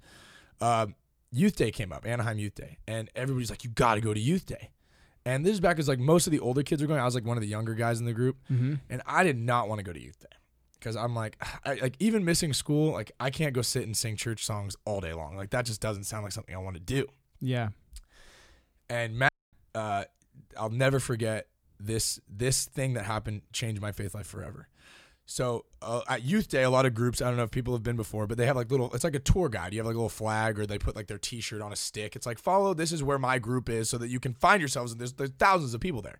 2007, uh, Youth Day came up, Anaheim Youth Day, and everybody's like, "You gotta go to Youth Day," and this is back because like most of the older kids were going. I was like one of the younger guys in the group, mm-hmm. and I did not want to go to Youth Day because I'm like, I, like even missing school, like I can't go sit and sing church songs all day long. Like that just doesn't sound like something I want to do. Yeah. And Matt, I'll never forget this this thing that happened changed my faith life forever so uh, at youth day a lot of groups i don't know if people have been before but they have like little it's like a tour guide you have like a little flag or they put like their t-shirt on a stick it's like follow this is where my group is so that you can find yourselves and there's, there's thousands of people there